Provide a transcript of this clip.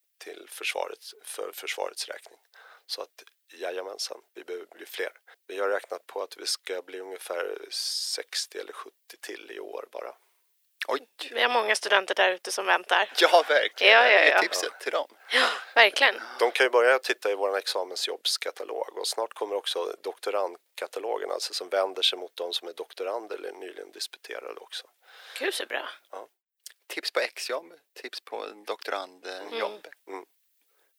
till försvaret, för försvarets räkning. Så att jajamensan, vi behöver bli fler. Vi har räknat på att vi ska bli ungefär 60 eller 70 till i år bara. Oj. Vi har många studenter där ute som väntar. Ja, verkligen. Det ja, är ja, ja. Ja, tipset ja. till dem. Ja. Ja, verkligen. De kan ju börja titta i vår examensjobbskatalog, och snart kommer också doktorandkatalogen, alltså som vänder sig mot de som är doktorander eller nyligen disputerade också. Gud så bra. Ja. Tips på exjobb, tips på en doktorandjobb.